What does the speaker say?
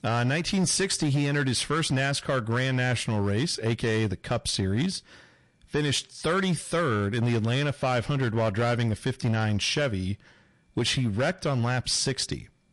he entered his first NASCAR Grand National Race, aka the Cup Series, finished 33rd in the Atlanta 500 while driving a 59 Chevy, which he wrecked on lap 60.